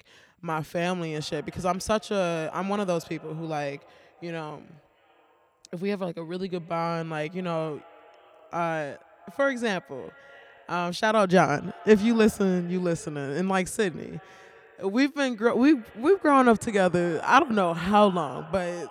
my family and shit because I'm such a I'm one of those people who like, you know, if we have like a really good bond, like, you know, uh for example, um, shout out, John! If you listen, you listening. And like Sydney, we've been gr- we we've, we've grown up together. I don't know how long, but